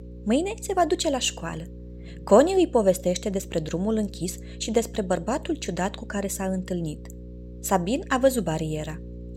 Mâine se va duce la școală. Connie îi povestește despre drumul închis și despre bărbatul ciudat cu care s-a întâlnit. Sabin a văzut bariera